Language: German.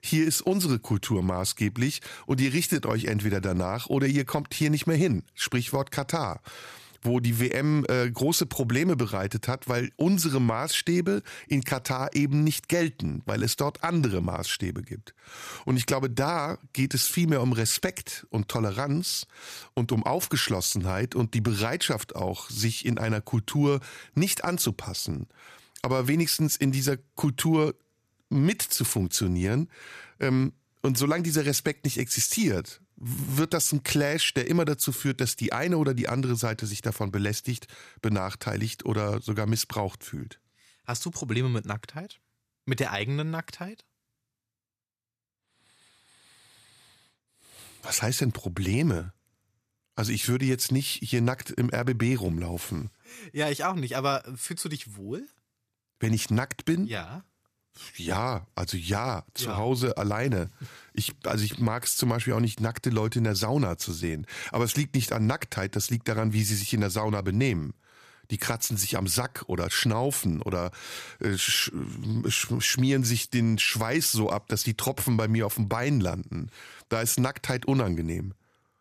hier ist unsere Kultur maßgeblich und ihr richtet euch entweder danach oder ihr kommt hier nicht mehr hin. Sprichwort Katar wo die WM äh, große Probleme bereitet hat, weil unsere Maßstäbe in Katar eben nicht gelten, weil es dort andere Maßstäbe gibt. Und ich glaube, da geht es vielmehr um Respekt und Toleranz und um Aufgeschlossenheit und die Bereitschaft auch, sich in einer Kultur nicht anzupassen, aber wenigstens in dieser Kultur mitzufunktionieren. Und solange dieser Respekt nicht existiert, wird das ein Clash, der immer dazu führt, dass die eine oder die andere Seite sich davon belästigt, benachteiligt oder sogar missbraucht fühlt? Hast du Probleme mit Nacktheit? Mit der eigenen Nacktheit? Was heißt denn Probleme? Also ich würde jetzt nicht hier nackt im RBB rumlaufen. Ja, ich auch nicht, aber fühlst du dich wohl? Wenn ich nackt bin? Ja. Ja, also ja, zu ja. Hause alleine. Ich, also ich mag es zum Beispiel auch nicht, nackte Leute in der Sauna zu sehen. Aber es liegt nicht an Nacktheit, das liegt daran, wie sie sich in der Sauna benehmen. Die kratzen sich am Sack oder schnaufen oder sch- sch- schmieren sich den Schweiß so ab, dass die Tropfen bei mir auf dem Bein landen. Da ist Nacktheit unangenehm.